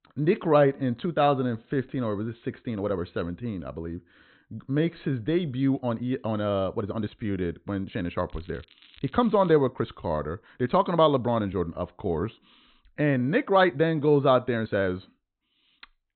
Nick Wright in 2015 or was it 16 or whatever 17, I believe, makes his debut on, e- on uh, what is it, undisputed when Shannon Sharp was there. He comes on there with Chris Carter. They're talking about LeBron and Jordan, of course. and Nick Wright then goes out there and says,